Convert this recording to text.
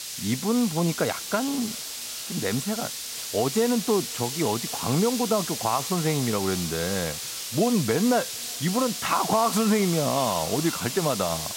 이분 보니까 약간 좀 냄새가 어제는 또 저기 어디 광명고등학교 과학 선생님이라고 그랬는데 뭔 맨날. 이분은 다 과학선생님이야. 어딜 갈 때마다.